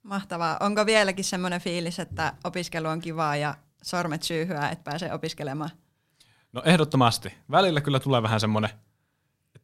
Mahtavaa. Onko vieläkin semmoinen fiilis, että opiskelu on kivaa ja sormet syyhyä, et pääsee opiskelemaan? No ehdottomasti. Välillä kyllä tulee vähän semmoinen,